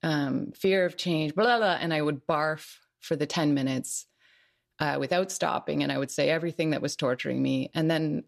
um, fear of change, blah, blah, blah, And I would barf for the 10 minutes uh, without stopping. And I would say everything that was torturing me. And then